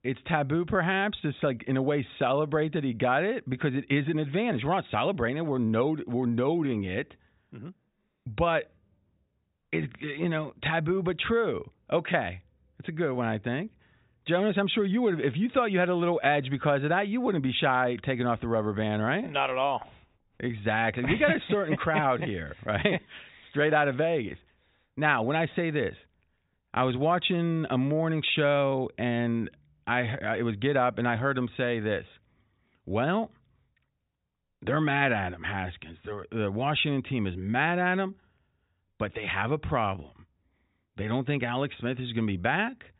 it's taboo, perhaps, just like in a way, celebrate that he got it, because it is an advantage. We're not celebrating it. We're, note- we're noting it. Mm-hmm. But it's, you know, taboo, but true. Okay. it's a good one, I think. Jonas, I'm sure you would have, if you thought you had a little edge because of that, you wouldn't be shy taking off the rubber band, right? Not at all. Exactly. We got a certain crowd here, right? Straight out of Vegas. Now, when I say this, I was watching a morning show, and I it was Get Up, and I heard him say this. Well, they're mad at him, Haskins. The Washington team is mad at him, but they have a problem. They don't think Alex Smith is going to be back.